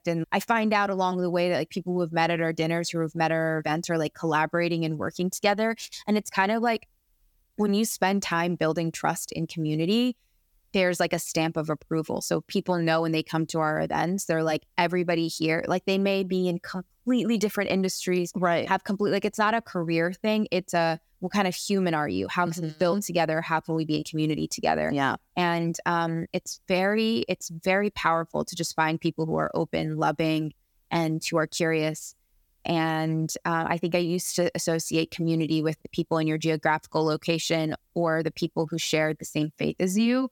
and i find out along the way that like people who have met at our dinners who have met at our events are like collaborating and working together and it's kind of like when you spend time building trust in community, there's like a stamp of approval. So people know when they come to our events, they're like everybody here, like they may be in completely different industries. Right. Have complete like it's not a career thing. It's a what kind of human are you? How can we build together? How can we be in community together? Yeah. And um, it's very, it's very powerful to just find people who are open, loving, and who are curious. And uh, I think I used to associate community with the people in your geographical location or the people who shared the same faith as you,